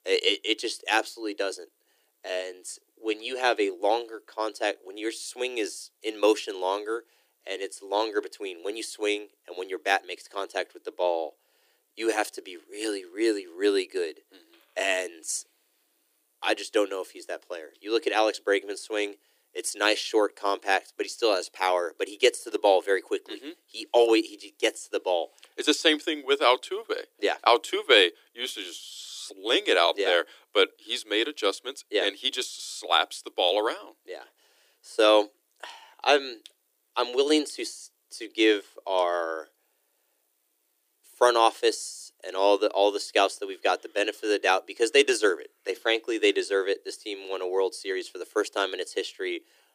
it, it it just absolutely doesn't and when you have a longer contact when your swing is in motion longer and it's longer between when you swing and when your bat makes contact with the ball you have to be really really really good mm-hmm. and I just don't know if he's that player. You look at Alex Bregman's swing; it's nice, short, compact, but he still has power. But he gets to the ball very quickly. Mm-hmm. He always he gets to the ball. It's the same thing with Altuve. Yeah, Altuve used to just sling it out yeah. there, but he's made adjustments yeah. and he just slaps the ball around. Yeah, so I'm I'm willing to to give our front office and all the, all the scouts that we've got the benefit of the doubt because they deserve it they mm-hmm. frankly they deserve it this team won a world series for the first time in its history